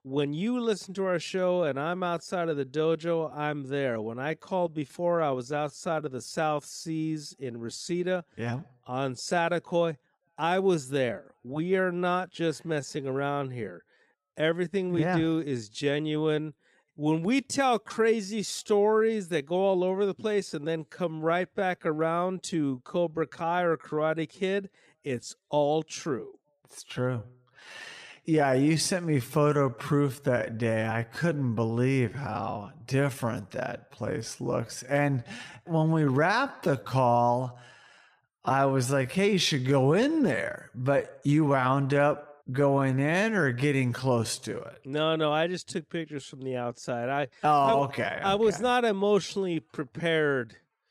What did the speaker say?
when you listen to our show and I'm outside of the dojo, I'm there. When I called before, I was outside of the South Seas in Reseda yeah. on Satakoi. I was there. We are not just messing around here. Everything we yeah. do is genuine. When we tell crazy stories that go all over the place and then come right back around to Cobra Kai or Karate Kid, it's all true. It's true. Yeah, you sent me photo proof that day. I couldn't believe how different that place looks. And when we wrapped the call, I was like, hey, you should go in there. But you wound up going in or getting close to it? No, no. I just took pictures from the outside. I, oh, okay, I, okay. I was not emotionally prepared